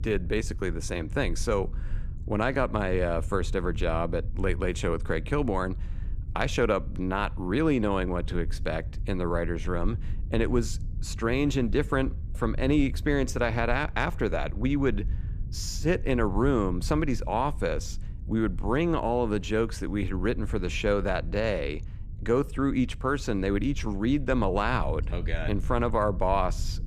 did basically the same thing. So when I got my uh, first ever job at Late Late Show with Craig Kilborn, I showed up not really knowing what to expect in the writers' room, and it was. Strange and different from any experience that I had a- after that. We would sit in a room, somebody's office. We would bring all of the jokes that we had written for the show that day, go through each person. They would each read them aloud oh in front of our boss,